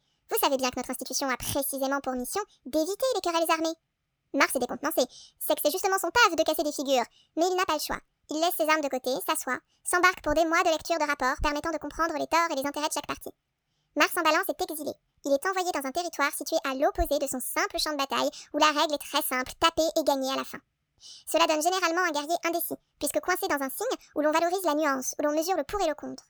vous savez bien que notre institution a précisément pour mission d'éviter les querelles armées. Mars est décontenancé. C'est que c'est justement son taf de casser des figures. Mais il n'a pas le choix. Il laisse ses armes de côté, s'assoit, s'embarque pour des mois de lecture de rapports permettant de comprendre les torts et les intérêts de chaque partie. Mars en balance est exilé il est envoyé dans un territoire situé à l'opposé de son simple champ de bataille où la règle est très simple, taper et gagner à la fin. Cela donne généralement un guerrier indécis, puisque coincé dans un signe où l'on valorise la nuance, où l'on mesure le pour et le contre.